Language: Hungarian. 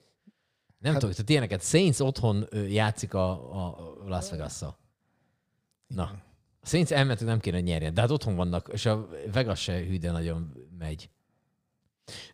Nem tudom, hogy te ilyeneket. Saints otthon játszik a Las Vegas-szal. Na. A Saints elmentek, nem kéne nyerjen. De hát otthon vannak, és a Vegas se hűde nagyon megy.